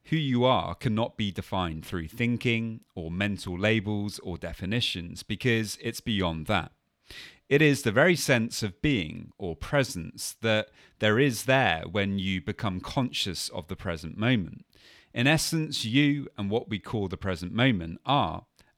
who you are cannot be defined through thinking or mental labels or definitions because it's beyond that. It is the very sense of being or presence that there is there when you become conscious of the present moment. In essence, you and what we call the present moment are,